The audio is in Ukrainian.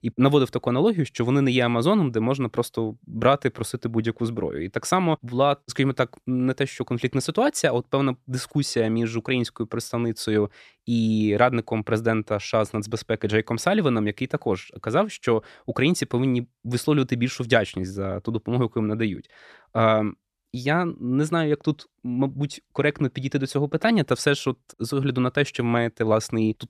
і наводив таку аналогію, що вони не є Амазоном, де можна просто брати, просити будь-яку зброю. І так само була, скажімо, так не те, що конфліктна ситуація, а от певна дискусія між українською представницею і радником президента США з нацбезпеки Джейком Саліваном, який також казав, що Україн. Українці повинні висловлювати більшу вдячність за ту допомогу, яку їм надають. Е, я не знаю, як тут мабуть коректно підійти до цього питання. Та все ж от з огляду на те, що ви маєте власний